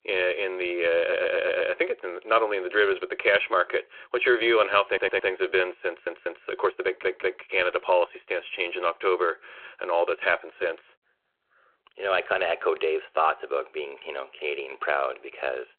in, in the uh, I think it's in, not only in the derivatives but the cash market. What's your view on how things have been since of course the Bank of Canada policy stance change in October and all that's happened since? You know, I kind of echo Dave's thoughts about being, you know, Canadian proud because